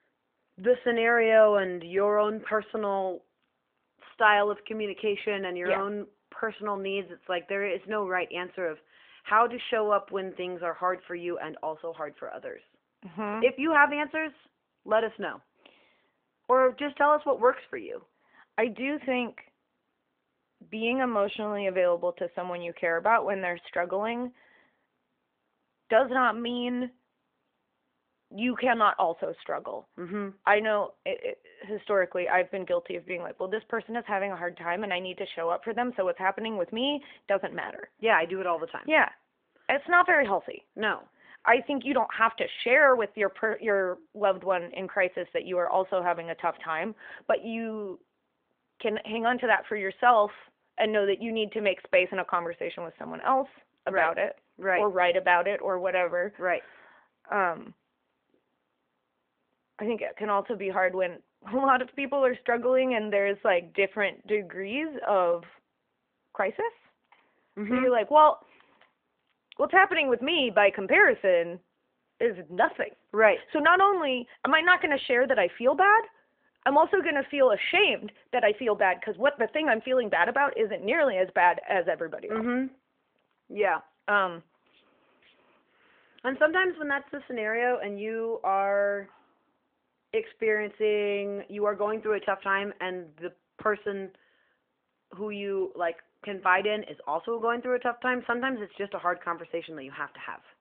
the scenario and your own personal style of communication and your yeah. own. Personal needs. It's like there is no right answer of how to show up when things are hard for you and also hard for others. Mm-hmm. If you have answers, let us know. Or just tell us what works for you. I do think being emotionally available to someone you care about when they're struggling does not mean. You cannot also struggle. Mm-hmm. I know it, it, historically I've been guilty of being like, "Well, this person is having a hard time, and I need to show up for them." So what's happening with me doesn't matter. Yeah, I do it all the time. Yeah, it's not very healthy. No, I think you don't have to share with your per- your loved one in crisis that you are also having a tough time, but you can hang on to that for yourself and know that you need to make space in a conversation with someone else about right. it, right. or write about it, or whatever. Right. Um. I think it can also be hard when a lot of people are struggling and there's like different degrees of crisis. Mm-hmm. So you're like, "Well, what's happening with me by comparison is nothing." Right. So not only am I not going to share that I feel bad, I'm also going to feel ashamed that I feel bad cuz what the thing I'm feeling bad about isn't nearly as bad as everybody else. Mm-hmm. Yeah. Um and sometimes when that's the scenario and you are experiencing you are going through a tough time and the person who you like confide in is also going through a tough time sometimes it's just a hard conversation that you have to have